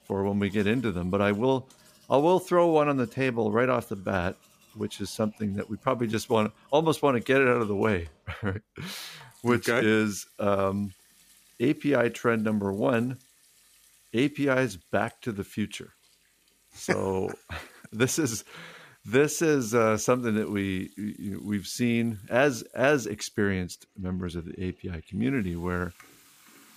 for when we get into them. But I will. I will throw one on the table right off the bat, which is something that we probably just want to, almost want to get it out of the way. Right? Which okay. is um, API trend number one. APIs back to the future. So this is this is uh, something that we we've seen as as experienced members of the API community, where